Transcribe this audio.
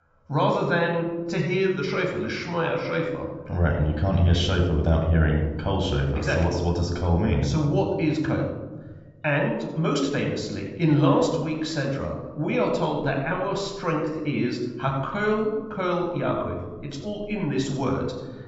rather than to hear the Shofar, Lishmayah Shofar. Right. And you can't hear Shofar without hearing Kol Shofar. Exactly. So what's, what does Kol mean? So what is Kol? And most famously, in last week's Sedra, we are told that our strength is Hakoel, Koel, Yaakov. It's all in this word.